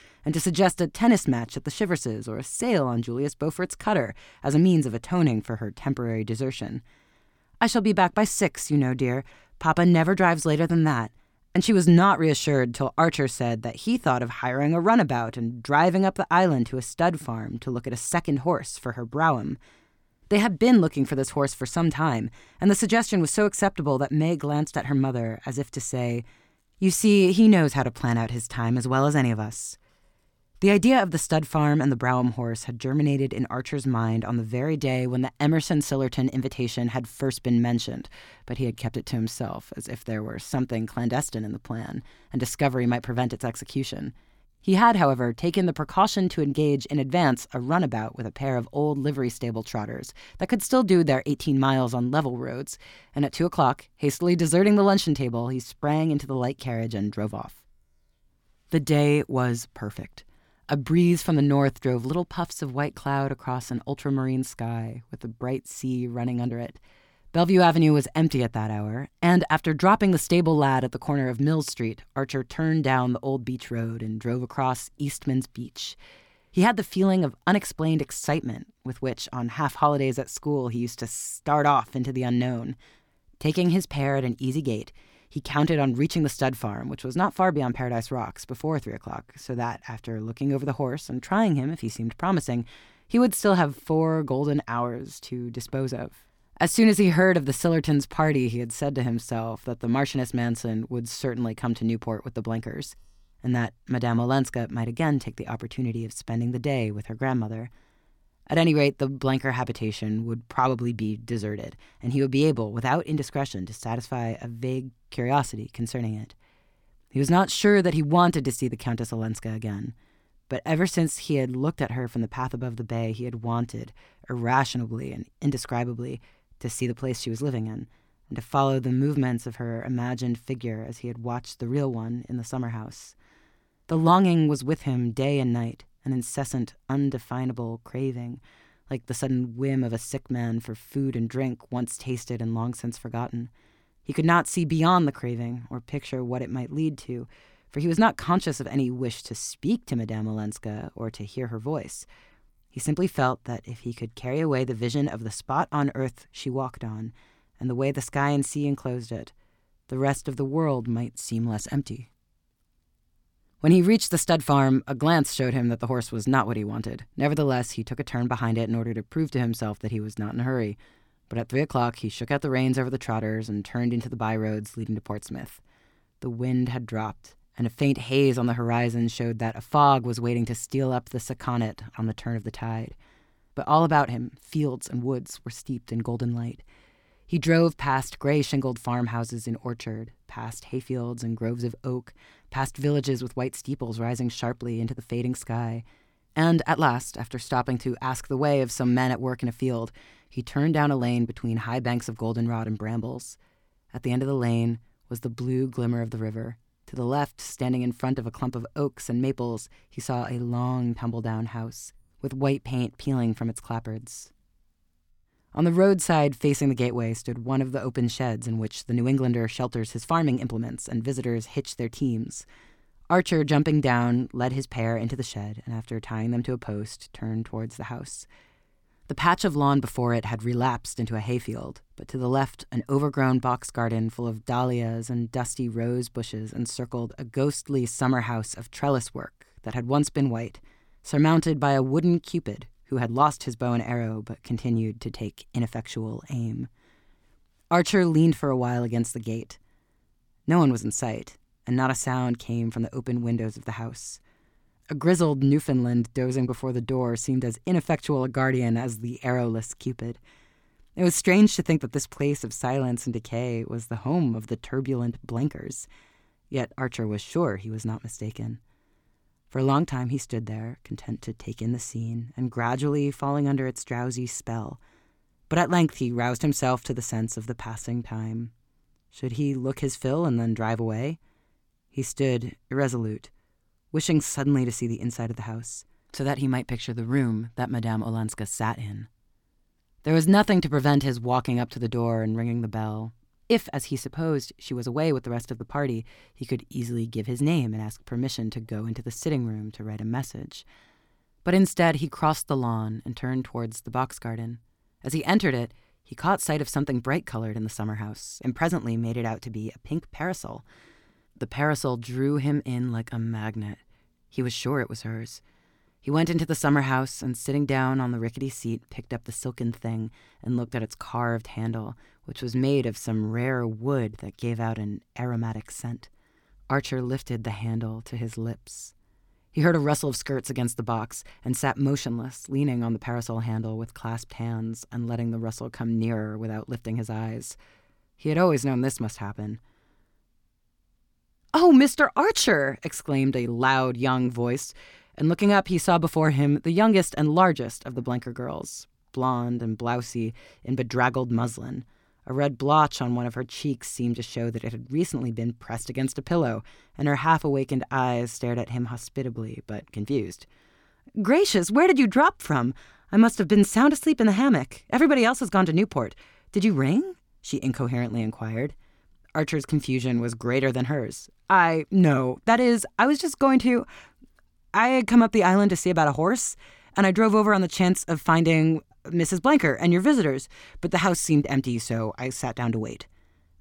and to suggest a tennis match at the Shiverses or a sale on Julius Beaufort's cutter as a means of atoning for her temporary desertion. "'I shall be back by six, you know, dear. Papa never drives later than that.' And she was not reassured till Archer said that he thought of hiring a runabout and driving up the island to a stud farm to look at a second horse for her Brougham.' They had been looking for this horse for some time, and the suggestion was so acceptable that May glanced at her mother as if to say, You see, he knows how to plan out his time as well as any of us. The idea of the stud farm and the Brougham horse had germinated in Archer's mind on the very day when the Emerson Sillerton invitation had first been mentioned, but he had kept it to himself as if there were something clandestine in the plan, and discovery might prevent its execution. He had however taken the precaution to engage in advance a runabout with a pair of old livery stable trotters that could still do their 18 miles on level roads and at 2 o'clock hastily deserting the luncheon table he sprang into the light carriage and drove off The day was perfect a breeze from the north drove little puffs of white cloud across an ultramarine sky with the bright sea running under it bellevue avenue was empty at that hour and after dropping the stable lad at the corner of mills street archer turned down the old beach road and drove across eastman's beach he had the feeling of unexplained excitement with which on half holidays at school he used to start off into the unknown taking his pair at an easy gait he counted on reaching the stud farm which was not far beyond paradise rocks before three o'clock so that after looking over the horse and trying him if he seemed promising he would still have four golden hours to dispose of as soon as he heard of the Sillerton's party he had said to himself that the Marchioness Manson would certainly come to Newport with the Blankers and that Madame Olenska might again take the opportunity of spending the day with her grandmother at any rate the Blanker habitation would probably be deserted and he would be able without indiscretion to satisfy a vague curiosity concerning it he was not sure that he wanted to see the Countess Olenska again but ever since he had looked at her from the path above the bay he had wanted irrationably and indescribably to see the place she was living in and to follow the movements of her imagined figure as he had watched the real one in the summer-house the longing was with him day and night an incessant undefinable craving like the sudden whim of a sick man for food and drink once tasted and long since forgotten he could not see beyond the craving or picture what it might lead to for he was not conscious of any wish to speak to madame olenska or to hear her voice he simply felt that if he could carry away the vision of the spot on earth she walked on, and the way the sky and sea enclosed it, the rest of the world might seem less empty. When he reached the stud farm, a glance showed him that the horse was not what he wanted. Nevertheless, he took a turn behind it in order to prove to himself that he was not in a hurry. But at three o'clock he shook out the reins over the trotters and turned into the by roads leading to Portsmouth. The wind had dropped. And a faint haze on the horizon showed that a fog was waiting to steal up the Siconet on the turn of the tide. But all about him, fields and woods were steeped in golden light. He drove past grey shingled farmhouses in orchard, past hayfields and groves of oak, past villages with white steeples rising sharply into the fading sky, and at last, after stopping to ask the way of some men at work in a field, he turned down a lane between high banks of goldenrod and brambles. At the end of the lane was the blue glimmer of the river. To the left, standing in front of a clump of oaks and maples, he saw a long, tumble down house, with white paint peeling from its clapboards. On the roadside facing the gateway stood one of the open sheds in which the New Englander shelters his farming implements and visitors hitch their teams. Archer, jumping down, led his pair into the shed and, after tying them to a post, turned towards the house the patch of lawn before it had relapsed into a hayfield but to the left an overgrown box garden full of dahlias and dusty rose bushes encircled a ghostly summer house of trellis work that had once been white surmounted by a wooden cupid who had lost his bow and arrow but continued to take ineffectual aim. archer leaned for a while against the gate no one was in sight and not a sound came from the open windows of the house a grizzled newfoundland dozing before the door seemed as ineffectual a guardian as the arrowless cupid it was strange to think that this place of silence and decay was the home of the turbulent blankers yet archer was sure he was not mistaken. for a long time he stood there content to take in the scene and gradually falling under its drowsy spell but at length he roused himself to the sense of the passing time should he look his fill and then drive away he stood irresolute wishing suddenly to see the inside of the house. so that he might picture the room that madame olenska sat in there was nothing to prevent his walking up to the door and ringing the bell if as he supposed she was away with the rest of the party he could easily give his name and ask permission to go into the sitting room to write a message. but instead he crossed the lawn and turned towards the box garden as he entered it he caught sight of something bright coloured in the summer house and presently made it out to be a pink parasol. The parasol drew him in like a magnet he was sure it was hers he went into the summer house and sitting down on the rickety seat picked up the silken thing and looked at its carved handle which was made of some rare wood that gave out an aromatic scent archer lifted the handle to his lips he heard a rustle of skirts against the box and sat motionless leaning on the parasol handle with clasped hands and letting the rustle come nearer without lifting his eyes he had always known this must happen "Oh, mr Archer!" exclaimed a loud, young voice, and looking up he saw before him the youngest and largest of the Blenker girls, blonde and blousy, in bedraggled muslin. A red blotch on one of her cheeks seemed to show that it had recently been pressed against a pillow, and her half awakened eyes stared at him hospitably, but confused. "Gracious, where did you drop from? I must have been sound asleep in the hammock; everybody else has gone to Newport. Did you ring?" she incoherently inquired. Archer's confusion was greater than hers. I, no, that is, I was just going to, I had come up the island to see about a horse, and I drove over on the chance of finding Mrs. Blanker and your visitors, but the house seemed empty, so I sat down to wait.